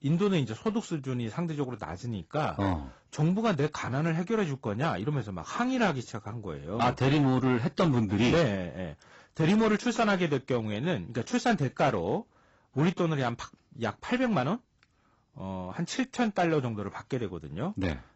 인도는 이제 소득 수준이 상대적으로 낮으니까 어. 정부가 내 가난을 해결해 줄 거냐 이러면서 막 항의를 하기 시작한 거예요 아 대리모를 했던 분들이 네. 네. 대리모를 출산하게 될 경우에는 그러니까 출산 대가로 우리 돈으로 약 (800만 원?) 어~ 한 (7000달러) 정도를 받게 되거든요 네.